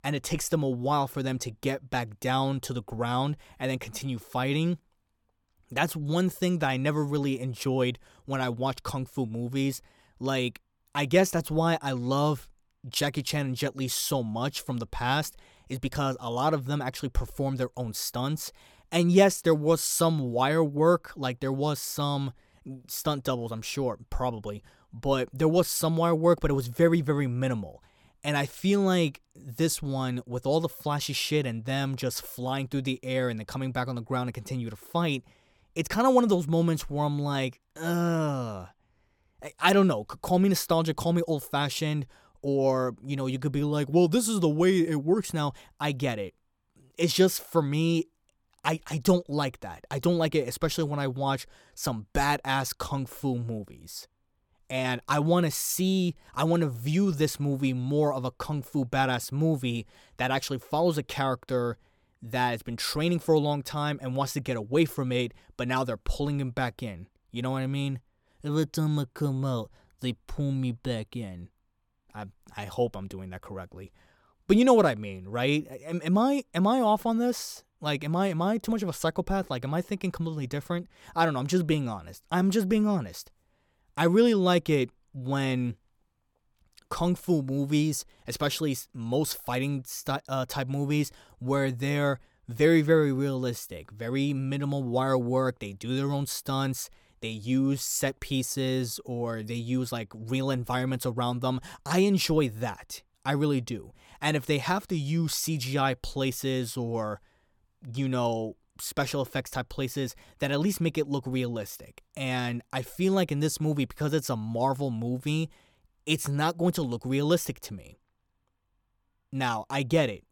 and it takes them a while for them to get back down to the ground and then continue fighting, that's one thing that I never really enjoyed when I watched kung fu movies. Like, I guess that's why I love Jackie Chan and Jet Li so much from the past is because a lot of them actually performed their own stunts. And yes, there was some wire work. Like, there was some stunt doubles, I'm sure, probably. But there was some wire work, but it was very, very minimal. And I feel like this one, with all the flashy shit and them just flying through the air and then coming back on the ground and continue to fight, it's kind of one of those moments where I'm like, ugh i don't know call me nostalgic call me old-fashioned or you know you could be like well this is the way it works now i get it it's just for me i, I don't like that i don't like it especially when i watch some badass kung fu movies and i want to see i want to view this movie more of a kung fu badass movie that actually follows a character that has been training for a long time and wants to get away from it but now they're pulling him back in you know what i mean every time i come out they pull me back in i I hope i'm doing that correctly but you know what i mean right am, am, I, am I off on this like am I, am I too much of a psychopath like am i thinking completely different i don't know i'm just being honest i'm just being honest i really like it when kung fu movies especially most fighting st- uh, type movies where they're very very realistic very minimal wire work they do their own stunts they use set pieces or they use like real environments around them. I enjoy that. I really do. And if they have to use CGI places or, you know, special effects type places that at least make it look realistic. And I feel like in this movie, because it's a Marvel movie, it's not going to look realistic to me. Now, I get it.